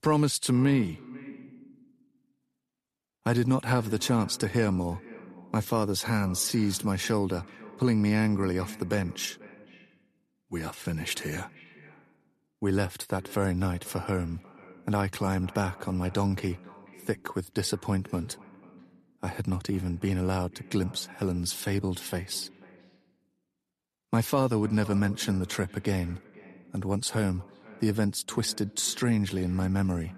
promised to me. I did not have the chance to hear more. My father's hand seized my shoulder, pulling me angrily off the bench. We are finished here. We left that very night for home, and I climbed back on my donkey, thick with disappointment. I had not even been allowed to glimpse Helen's fabled face. My father would never mention the trip again, and once home, the events twisted strangely in my memory.